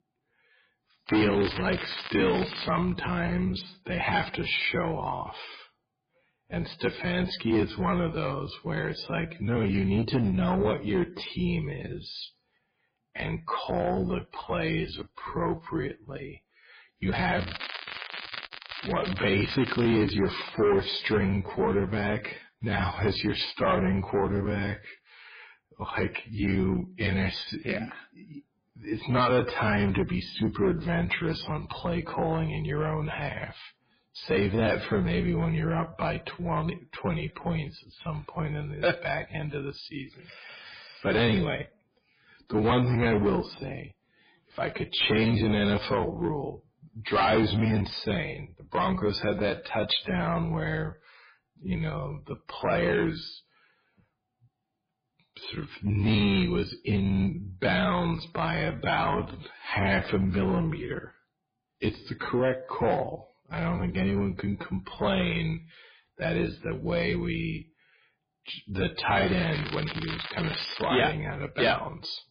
Feels like still sometimes they have to show off. And Stefanski is one of those where it's like, no, you need to know what your team is and call the plays appropriately. You have what basically is your four string quarterback now as your starting quarterback. Like you, in a, yeah. it's not a time to be super adventurous on play calling in your own half. Save that for maybe when you're up by 20, 20 points at some point in the back end of the season. But anyway, the one thing I will say if i could change an nfl rule drives me insane the broncos had that touchdown where you know the player's sort of knee was in bounds by about half a millimeter it's the correct call i don't think anyone can complain that is the way we the tight end when he was kind of sliding yeah, out of bounds